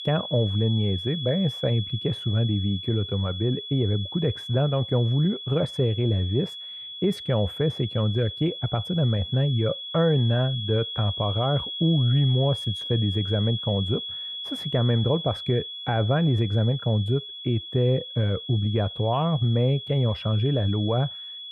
quand on voulait niaiser, ben ça impliquait souvent des véhicules automobiles et il y avait beaucoup d'accidents. Donc ils ont voulu resserrer la vis et ce qu'ils ont fait, c'est qu'ils ont dit ok, à partir de maintenant, il y a un an de temporaire ou huit mois si tu fais des examens de conduite. Ça c'est quand même drôle parce que avant les examens de conduite étaient euh, obligatoires, mais quand ils ont changé la loi.